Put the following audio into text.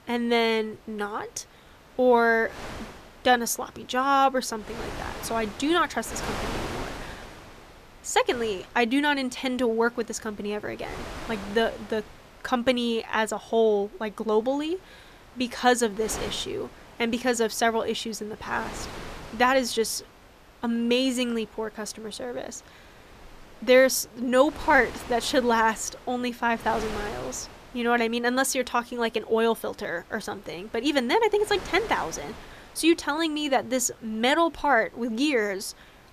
and then not or done a sloppy job or something like that. So I do not trust this company anymore. Secondly, I do not intend to work with this company ever again. Like the the company as a whole, like globally because of this issue. And because of several issues in the past, that is just amazingly poor customer service. There's no part that should last only 5,000 miles. You know what I mean? Unless you're talking like an oil filter or something. But even then, I think it's like 10,000. So you're telling me that this metal part with gears